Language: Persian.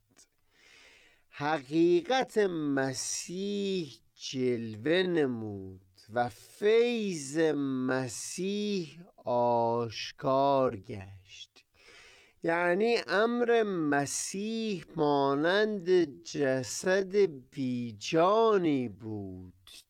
حقیقت مسیح جلوه نمود و فیض مسیح آشکار گشت یعنی امر مسیح مانند جسد بیجانی بود